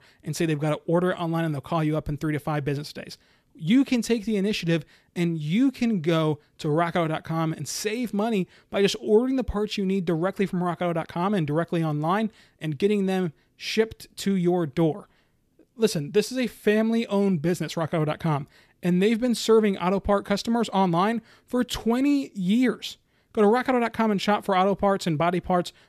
and say they've got to order it online and they'll call you up in three to five business days you can take the initiative and you can go to rockauto.com and save money by just ordering the parts you need directly from rockauto.com and directly online and getting them shipped to your door. Listen, this is a family-owned business, rockauto.com, and they've been serving auto part customers online for 20 years. Go to rockauto.com and shop for auto parts and body parts